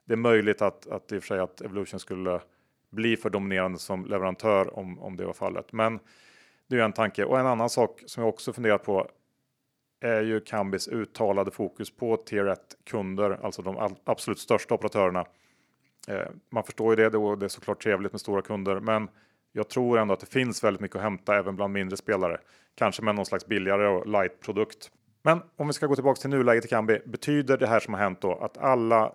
det är möjligt att det för sig att Evolution skulle bli för dominerande som leverantör om, om det var fallet. Men det är en tanke och en annan sak som jag också funderar på. Är ju Kambis uttalade fokus på tier 1 kunder, alltså de absolut största operatörerna. Man förstår ju det. Det är såklart trevligt med stora kunder, men jag tror ändå att det finns väldigt mycket att hämta även bland mindre spelare. Kanske med någon slags billigare och light produkt. Men om vi ska gå tillbaks till nuläget i Kambi. Betyder det här som har hänt då att alla